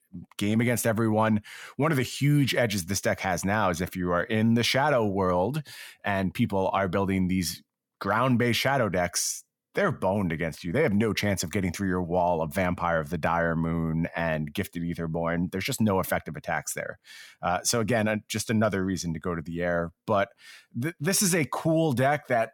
game against everyone. One of the huge edges this deck has now is if you are in the shadow world and people are building these ground-based shadow decks. They're boned against you. They have no chance of getting through your wall of Vampire of the Dire Moon and Gifted etherborn. There's just no effective attacks there. Uh, so, again, just another reason to go to the air. But th- this is a cool deck that